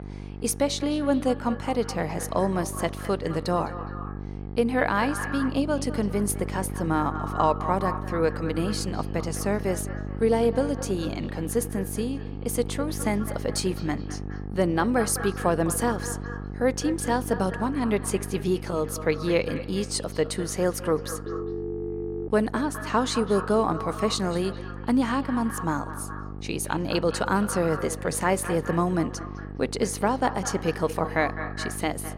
especially when the competitor has almost set foot in the door. In her eyes, being able to convince the customer of our product through a combination of better service, reliability, and consistency is a true sense of achievement. The numbers speak for themselves. Her team sells about 160 vehicles per year in each of the two sales groups. When asked how she will go on professionally, Anja Hagemann smiles. She is unable to answer this precisely at the moment, which is rather atypical for her, she says.